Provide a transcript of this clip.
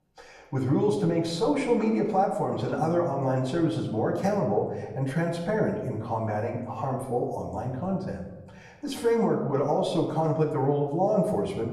With rules to make social media platforms and other online services more accountable and transparent in combating harmful online content. This framework would also contemplate the role of law enforcement